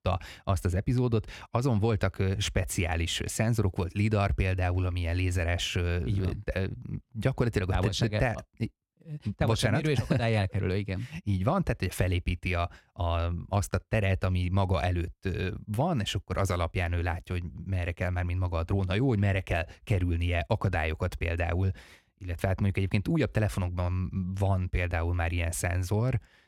azt az epizódot, azon voltak speciális szenzorok, volt lidar például, ami ilyen lézeres ja. gyakorlatilag... A a te, de most akadály elkerülő, igen. Így van, tehát hogy felépíti a, a azt a teret, ami maga előtt van, és akkor az alapján ő látja, hogy merre kell, már mint maga a dróna, jó, hogy merre kell kerülnie akadályokat például. Illetve hát mondjuk egyébként újabb telefonokban van például már ilyen szenzor,